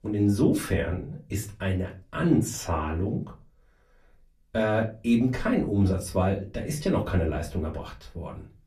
Und insofern ist eine Anzahlung äh, eben kein Umsatz, weil da ist ja noch keine Leistung erbracht worden.